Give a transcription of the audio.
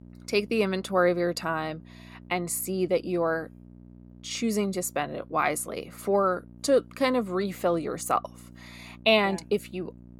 take the inventory of your time and see that you're choosing to spend it wisely for to kind of refill yourself and yeah. if you